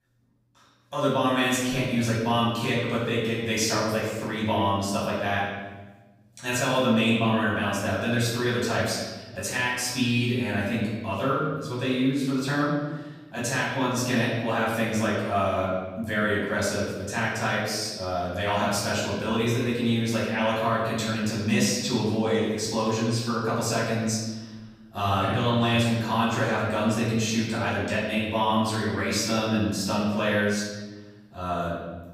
Other bombermans can't use like bomb kick, but they get they start with like three bombs, stuff like that. That's how all the main Bombermen are balanced out. Then there's three other types: attack, speed, and I think other is what they use for the term. Attack ones can will have things like. Uh, very aggressive attack types. Uh they all have special abilities that they can use. Like Alucard can turn into mist to avoid explosions for a couple seconds. Uh okay. Bill and Lance sure. from Contra have guns they can shoot to either detonate bombs or erase them and stun players.